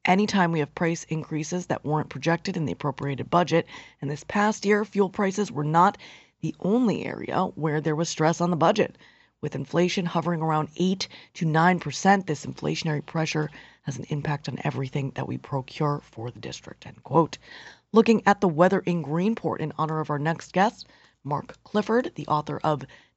anytime we have price increases that weren't projected in the appropriated budget and this past year fuel prices were not the only area where there was stress on the budget with inflation hovering around 8 to 9 percent this inflationary pressure has an impact on everything that we procure for the district end quote. looking at the weather in greenport in honor of our next guest mark clifford the author of